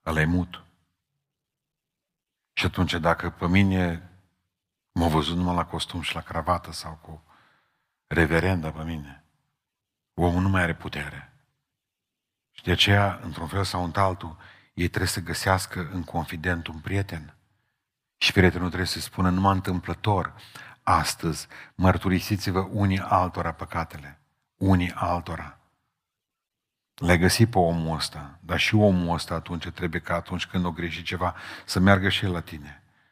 ăla e mut. Și atunci dacă pe mine m-au văzut numai la costum și la cravată sau cu Reverenda pe mine, omul nu mai are putere. Și de aceea, într-un fel sau un altul, ei trebuie să găsească în confident un prieten. Și prietenul trebuie să-i spună, nu întâmplător, astăzi mărturisiți-vă unii altora păcatele, unii altora. Le găsiți pe omul ăsta, dar și omul ăsta atunci trebuie ca atunci când o greși ceva să meargă și el la tine.